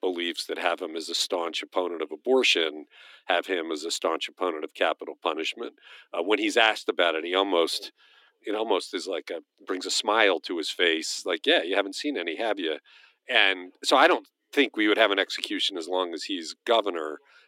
beliefs that have him as a staunch opponent of abortion have him as a staunch opponent of capital punishment uh, when he's asked about it he almost it almost is like a brings a smile to his face like yeah you haven't seen any have you and so I don't think we would have an execution as long as he's governor